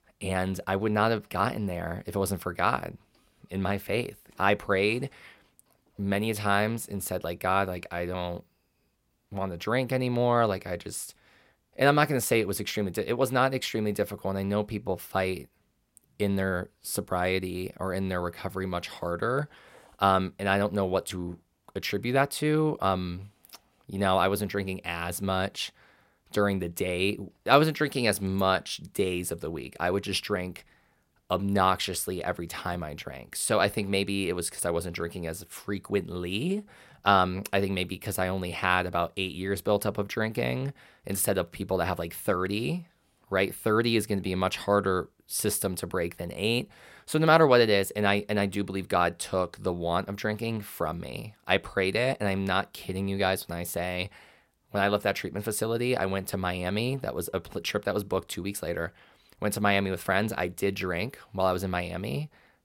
And I would not have gotten there if it wasn't for God in my faith. I prayed many times and said, like, God, like, I don't want to drink anymore. Like I just, and I'm not going to say it was extremely, di- it was not extremely difficult. And I know people fight in their sobriety or in their recovery much harder. Um, and I don't know what to attribute that to. Um, you know i wasn't drinking as much during the day i wasn't drinking as much days of the week i would just drink obnoxiously every time i drank so i think maybe it was cuz i wasn't drinking as frequently um i think maybe cuz i only had about 8 years built up of drinking instead of people that have like 30 right 30 is going to be a much harder system to break than 8. So no matter what it is, and I and I do believe God took the want of drinking from me. I prayed it and I'm not kidding you guys when I say when I left that treatment facility, I went to Miami. That was a pl- trip that was booked 2 weeks later. Went to Miami with friends. I did drink while I was in Miami